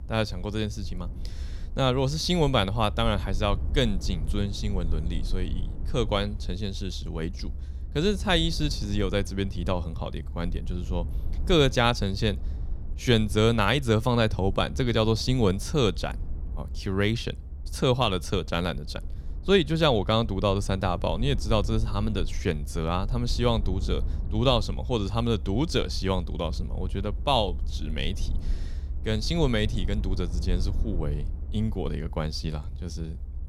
大家想过这件事情吗？那如果是新闻版的话，当然还是要更谨遵新闻伦理，所以以客观呈现事实为主。可是蔡医师其实有在这边提到很好的一个观点，就是说各个家呈现。选择哪一则放在头版，这个叫做新闻策展啊，curation，策划的策，展览的展。所以就像我刚刚读到的三大报，你也知道这是他们的选择啊，他们希望读者读到什么，或者他们的读者希望读到什么。我觉得报纸媒体跟新闻媒体跟读者之间是互为因果的一个关系啦，就是